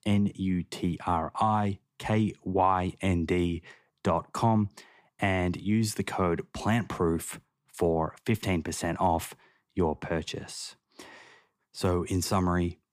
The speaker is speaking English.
N U T R I K Y N D.com. And use the code PlantProof for 15% off your purchase. So, in summary,